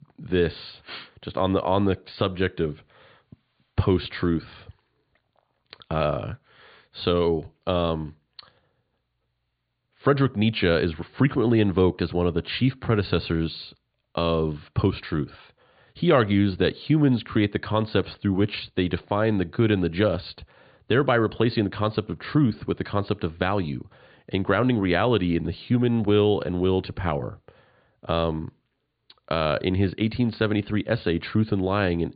this just on the on the subject of post truth. Uh, so um, friedrich nietzsche is frequently invoked as one of the chief predecessors of post-truth he argues that humans create the concepts through which they define the good and the just thereby replacing the concept of truth with the concept of value and grounding reality in the human will and will to power. um. Uh, in his 1873 essay, Truth and Lying in